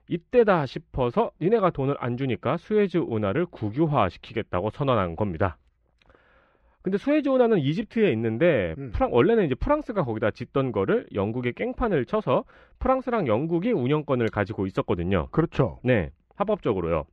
이때다 싶어서 니네가 돈을 안 주니까 스웨즈 운하를 국유화시키겠다고 선언한 겁니다. 근데 스웨즈 운하는 이집트에 있는데 음. 프랑, 원래는 이제 프랑스가 거기다 짓던 거를 영국의 깽판을 쳐서 프랑스랑 영국이 운영권을 가지고 있었거든요. 그렇죠. 네, 합법적으로요.